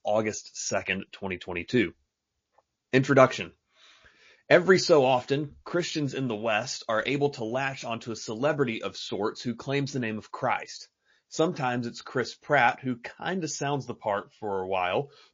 August 2nd, 2022. Introduction Every so often, Christians in the West are able to latch onto a celebrity of sorts who claims the name of Christ. Sometimes it's Chris Pratt, who kind of sounds the part for a while